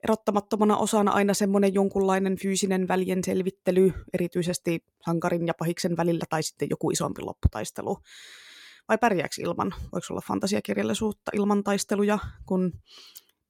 erottamattomana osana aina semmoinen jonkunlainen fyysinen väljen selvittely, erityisesti hankarin ja pahiksen välillä tai sitten joku isompi lopputaistelu. Vai pärjääkö ilman? Voiko olla fantasiakirjallisuutta ilman taisteluja, kun